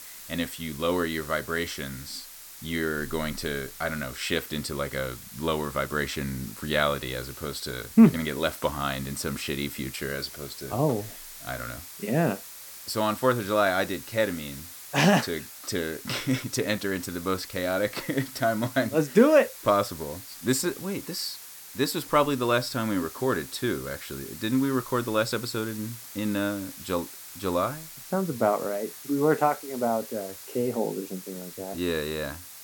and if you lower your vibrations you're going to I don't know shift into like a lower vibration reality as opposed to you're going to get left behind in some shitty future as opposed to oh I don't know yeah so on Fourth of July I did ketamine to to to enter into the most chaotic timeline let's do it possible this is wait this this was probably the last time we recorded too actually didn't we record the last episode in in uh Ju- July it sounds about right we were talking about uh, K holes or something like that yeah yeah.